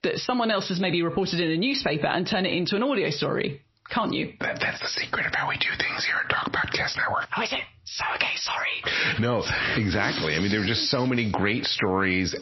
that someone else has maybe reported in a newspaper and turn it into an audio story, can't you? That's the secret of how we do things here at Dog Podcast Network. How oh, is it? So okay, sorry. No, sorry. exactly. I mean, there are just so many great stories,